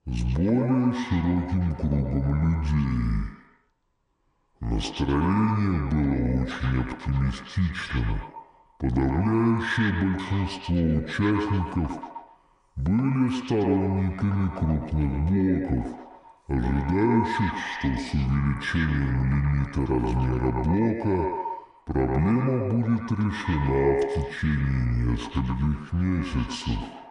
с более широким кругом людей. Настроение было очень оптимистичным. Подавляющее большинство участников были сторонниками крупных блоков, ожидающих, что с увеличением лимита размера блока проблема будет решена в течение нескольких месяцев.